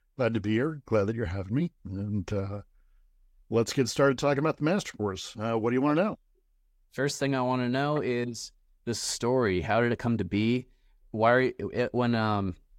glad to be here glad that you're having me and uh, let's get started talking about the master course uh, what do you want to know first thing i want to know is the story how did it come to be why are you, it, when um